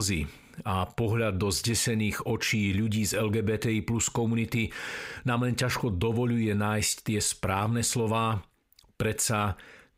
a pohľad do zdesených očí ľudí z LGBTI plus komunity nám len ťažko dovoluje nájsť tie správne slová, predsa